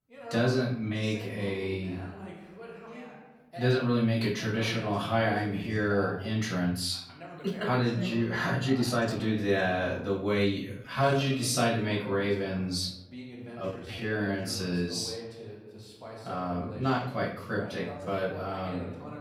doesn't make a. It doesn't really make a traditional high I'm here" entrance. How did you how did you decide to do the the way? How did you decide to make Ravens' appearances uh, not quite cryptic, but um,